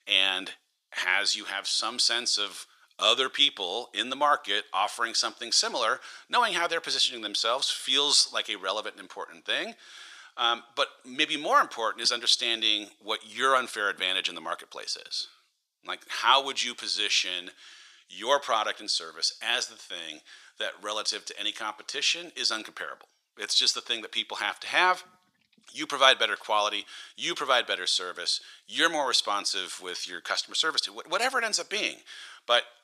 and as you have some sense of other people in the market offering something similar knowing how they're positioning themselves feels like a relevant and important thing um, but maybe more important is understanding what your unfair advantage in the marketplace is like how would you position your product and service as the thing that relative to any competition is uncomparable it's just the thing that people have to have you provide better quality you provide better service you're more responsive with your customer service to whatever it ends up being but